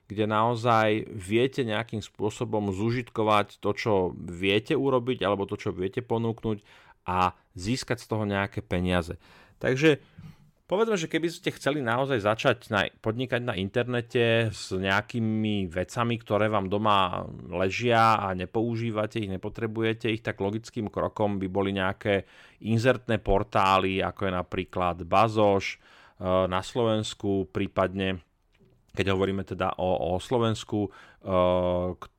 kde naozaj viete nejakým spôsobom zužitkovať to, čo viete urobiť alebo to, čo viete ponúknuť a získať z toho nejaké peniaze. Takže Povedzme, že keby ste chceli naozaj začať podnikať na internete s nejakými vecami, ktoré vám doma ležia a nepoužívate ich, nepotrebujete ich, tak logickým krokom by boli nejaké inzertné portály, ako je napríklad Bazoš na Slovensku, prípadne keď hovoríme teda o Slovensku,